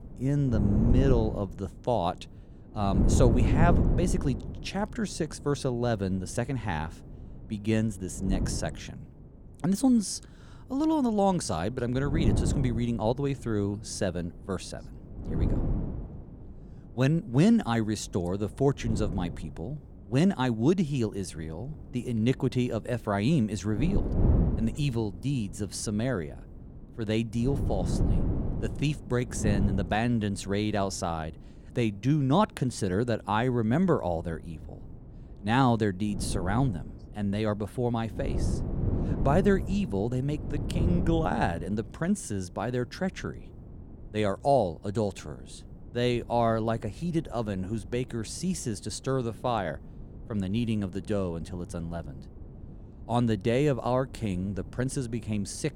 in the middle of the thought. Um, so we have basically chapter six, verse 11, the second half begins this next section. And this one's a little on the long side, but I'm going to read it. So it's going to be reading all the way through 7, verse 7. Here we go. When, when I restore the fortunes of my people, when I would heal Israel, the iniquity of Ephraim is revealed, and the evil deeds of Samaria. For they deal falsely, the thief breaks in, and the bandits raid outside. They do not consider that I remember all their evil. Now their deeds surround them, and they are before my face. By their evil they make the king glad and the princes by their treachery. They are all adulterers. They are like a heated oven whose baker ceases to stir the fire from the kneading of the dough until it is unleavened. On the day of our king, the princes became